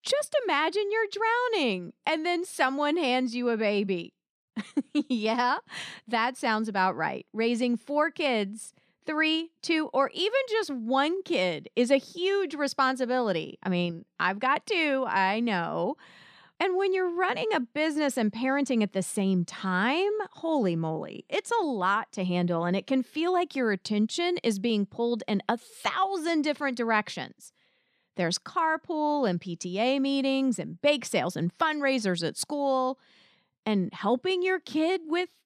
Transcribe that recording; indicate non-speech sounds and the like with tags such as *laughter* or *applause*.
just imagine you're drowning and then someone hands you a baby. *laughs* yeah, that sounds about right. Raising four kids. Three, two, or even just one kid is a huge responsibility. I mean, I've got two, I know. And when you're running a business and parenting at the same time, holy moly, it's a lot to handle. And it can feel like your attention is being pulled in a thousand different directions. There's carpool and PTA meetings and bake sales and fundraisers at school. And helping your kid with